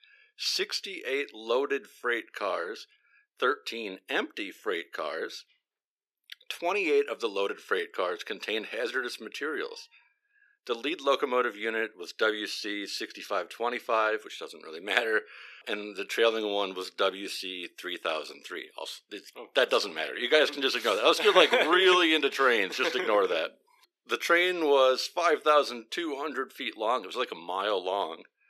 loaded freight cars, 13 empty freight cars. 28 of the loaded freight cars contained hazardous materials. The lead locomotive unit was WC 6525, which doesn't really matter. And the trailing one was WC 3003. That doesn't matter. You guys can just ignore that. I was still like really into trains. Just ignore that. The train was five thousand two hundred feet long. It was like a mile long,